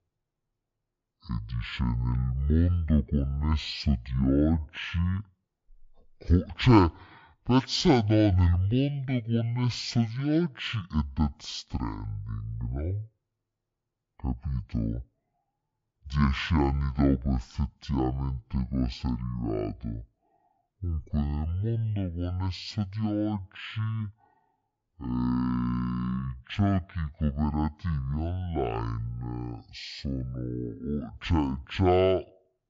E dice nel mondo connesso di oggi co- Cioè pensa no nel mondo connesso di oggi è Death Stranding no? Capito? Dieci anni dopo effettivamente cosa è arrivato? Comunque nel mondo connesso di oggi eh, i giochi cooperativi online sono... cioè già